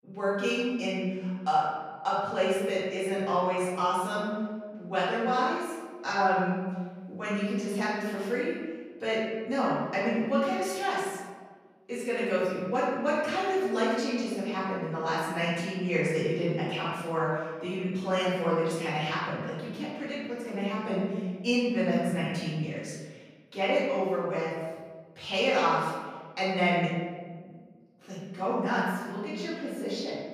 working in a, a place that isn't always awesome weather wise um, when you could just have it for free? But no, I mean, what kind of stress? is going to go through what what kind of life changes have happened in the last 19 years that you didn't account for that you didn't plan for that just kind of happened like you can't predict what's going to happen in the next 19 years get it over with pay it off and then like go nuts you look at your position